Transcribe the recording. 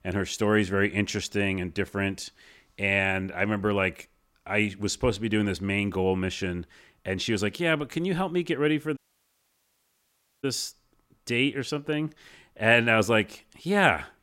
and her story is very interesting and different. And I remember like I was supposed to be doing this main goal mission, and she was like, Yeah, but can you help me get ready for this date or something? and i was like yeah